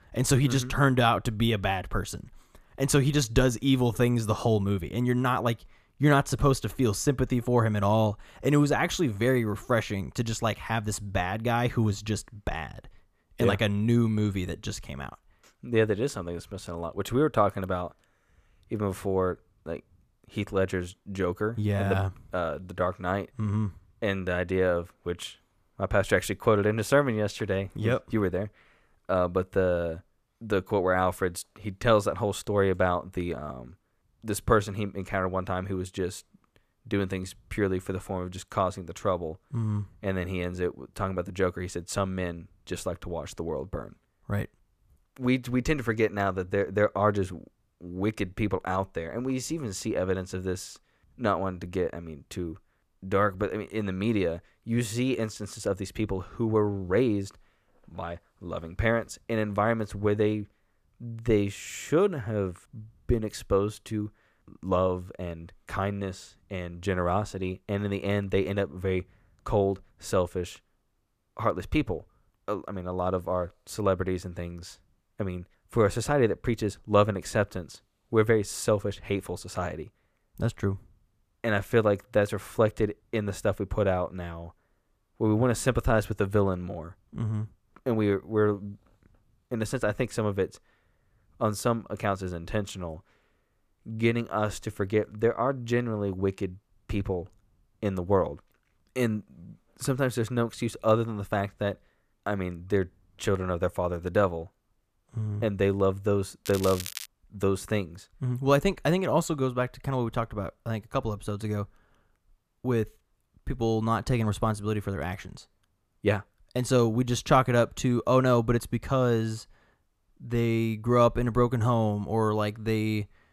And so he mm-hmm. just turned out to be a bad person. And so he just does evil things the whole movie and you're not like you're not supposed to feel sympathy for him at all, and it was actually very refreshing to just like have this bad guy who was just bad, in yeah. like a new movie that just came out. Yeah, that is something that's missing a lot, which we were talking about even before like Heath Ledger's Joker, yeah, the, uh, the Dark Knight, mm-hmm. and the idea of which my pastor actually quoted in a sermon yesterday. Yep, you were there, Uh, but the the quote where Alfreds he tells that whole story about the um. This person he encountered one time who was just doing things purely for the form of just causing the trouble, mm-hmm. and then he ends it with talking about the Joker. He said some men just like to watch the world burn. Right. We we tend to forget now that there there are just wicked people out there, and we even see evidence of this. Not wanting to get, I mean, too dark, but I mean, in the media, you see instances of these people who were raised by loving parents in environments where they they should have. Been exposed to love and kindness and generosity, and in the end, they end up very cold, selfish, heartless people. I mean, a lot of our celebrities and things. I mean, for a society that preaches love and acceptance, we're a very selfish, hateful society. That's true. And I feel like that's reflected in the stuff we put out now, where we want to sympathize with the villain more. Mm-hmm. And we're, we're, in a sense, I think some of it's. On some accounts, is intentional, getting us to forget there are generally wicked people in the world. And sometimes there's no excuse other than the fact that, I mean, they're children of their father, the devil, mm-hmm. and they love those. They love those things. Mm-hmm. Well, I think I think it also goes back to kind of what we talked about, I think, a couple episodes ago, with people not taking responsibility for their actions. Yeah, and so we just chalk it up to, oh no, but it's because. They grew up in a broken home or like they